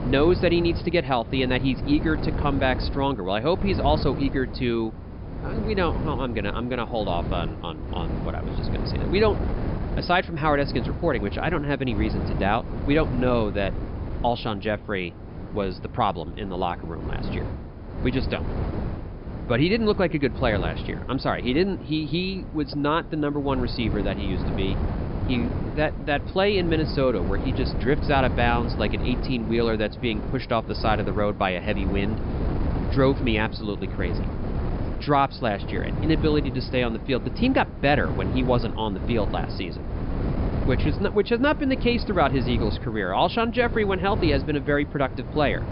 Knows that he needs to get healthy and that he's eager to come back stronger. Well, I hope he's also eager to. Uh, we don't. Oh, I'm, gonna, I'm gonna. hold off on, on on what I was just gonna say. That we don't. Aside from Howard Eskins reporting, which I don't have any reason to doubt, we don't know that Alshon Jeffrey was the problem in the locker room last year. We just don't. But he didn't look like a good player last year. I'm sorry. He didn't. He he was not the number one receiver that he used to be. He, that that play in Minnesota where he just drifts out of bounds like an 18-wheeler that's being pushed off the side of the road by a heavy wind, drove me absolutely crazy. Drops last year and inability to stay on the field. The team got better when he wasn't on the field last season, which is not, which has not been the case throughout his Eagles career. Alshon Jeffrey, when healthy, has been a very productive player.